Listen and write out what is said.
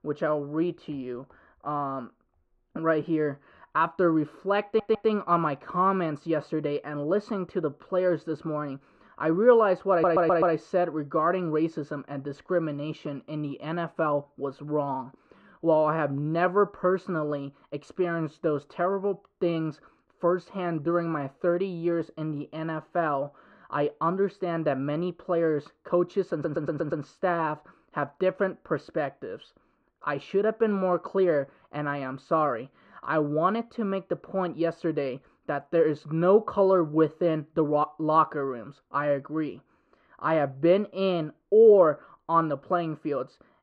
which i'll read to you um, right here after reflecting on my comments yesterday and listening to the players this morning i realized what i said regarding racism and discrimination in the nfl was wrong while i have never personally experienced those terrible things Firsthand, during my 30 years in the NFL, I understand that many players, coaches, and staff have different perspectives. I should have been more clear, and I am sorry. I wanted to make the point yesterday that there is no color within the rock- locker rooms. I agree. I have been in or on the playing fields